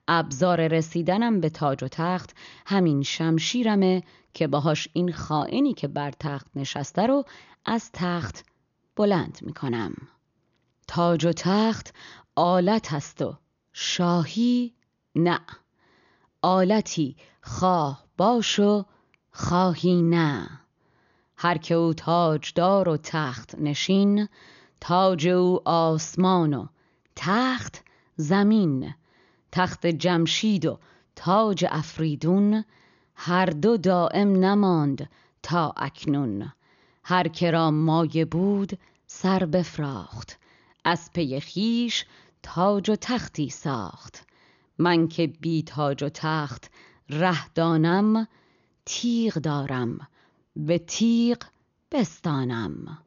ابزار رسیدنم به تاج و تخت همین شمشیرمه که باهاش این خائنی که بر تخت نشسته رو از تخت بلند میکنم تاج و تخت آلت است و شاهی نه آلتی خواه باش و خواهی نه هر که او تاج دار و تخت نشین تاج او آسمان و تخت زمین تخت جمشید و تاج افریدون هر دو دائم نماند تا اکنون هر که را مایه بود سر بفراخت از پی خیش تاج و تختی ساخت من که بی تاج و تخت ره دانم تیغ دارم به تیغ بستانم